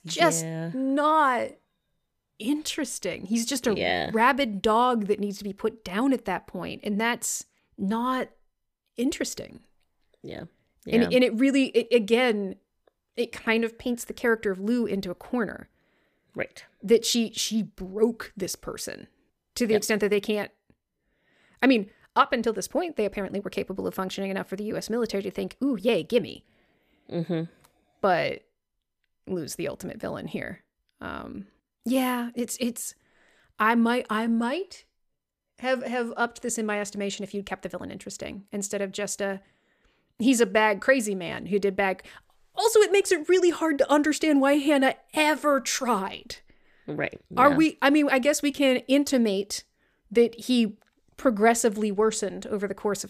just yeah. not interesting he's just a yeah. rabid dog that needs to be put down at that point and that's not interesting yeah, yeah. And, and it really it, again it kind of paints the character of lou into a corner right that she she broke this person to the yep. extent that they can't i mean up until this point, they apparently were capable of functioning enough for the U.S. military to think, "Ooh, yay, gimme!" Mm-hmm. But lose the ultimate villain here. Um, yeah, it's it's. I might, I might have have upped this in my estimation if you'd kept the villain interesting instead of just a he's a bag crazy man who did bag. Also, it makes it really hard to understand why Hannah ever tried. Right? Are yeah. we? I mean, I guess we can intimate that he progressively worsened over the course